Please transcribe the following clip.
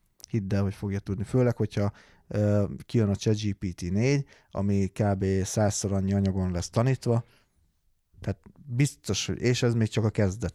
Hidd el, hogy fogja tudni. Főleg, hogyha uh, kijön a CGPT GPT-4, ami kb. százszor annyi anyagon lesz tanítva, tehát biztos, és ez még csak a